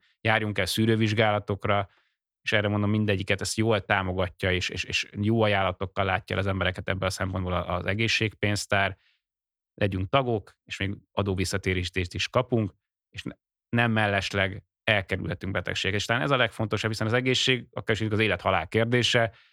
járjunk el szűrővizsgálatokra, és erre mondom, mindegyiket ezt jól támogatja, és, és, és jó ajánlatokkal látja el az embereket ebben a szempontból az egészségpénztár. Legyünk tagok, és még adó visszatérítést is kapunk, és nem mellesleg elkerülhetünk betegségeket. És talán ez a legfontosabb, hiszen az egészség, akkor is az élet-halál kérdése,